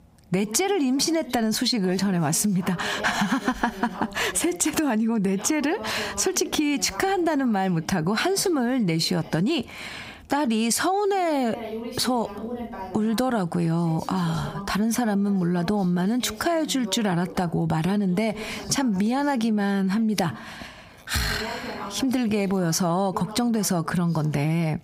넷째를 임신했다는 소식을 전해왔습니다. 셋째도 아니고 넷째를? 솔직히 축하한다는 말 못하고 한숨을 내쉬었더니 딸이 서운해서 울더라고요. 아, 다른 사람은 몰라도 엄마는 축하해줄 줄 알았다고 말하는데 참 미안하기만 합니다. 아, 힘들게 보여서 걱정돼서 그런 건데.